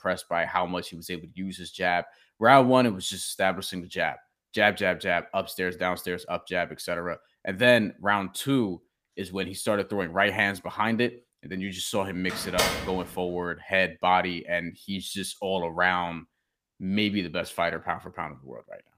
by how much he was able to use his jab. Round one, it was just establishing the jab. Jab, jab, jab, upstairs, downstairs, up jab, etc. And then round two is when he started throwing right hands behind it, and then you just saw him mix it up going forward, head, body, and he's just all around, maybe the best fighter pound for pound of the world right